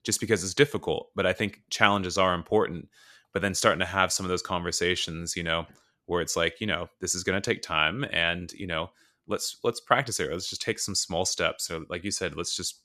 just because it's difficult. But I think challenges are important. But then starting to have some of those conversations, you know, where it's like, you know, this is going to take time and, you know, Let's let's practice it. Let's just take some small steps. So, like you said, let's just